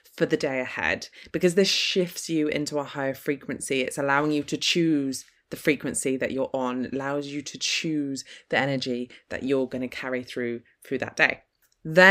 for the day ahead because this shifts you into a higher frequency. It's allowing you to choose the frequency that you're on, it allows you to choose the energy that you're going to carry through through that day.